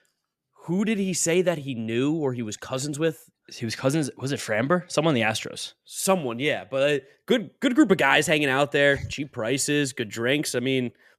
Who did he say that he knew or he was cousins with? He was cousins. Was it Framber? Someone in the Astros. Someone, yeah. But a good, good group of guys hanging out there. Cheap prices, good drinks. I mean,